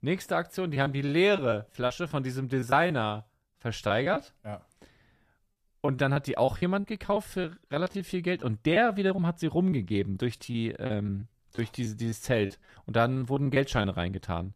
Nächste Aktion: Die haben die leere Flasche von diesem Designer versteigert ja. und dann hat die auch jemand gekauft für relativ viel Geld und der wiederum hat sie rumgegeben durch die ähm, durch diese, dieses Zelt und dann wurden Geldscheine reingetan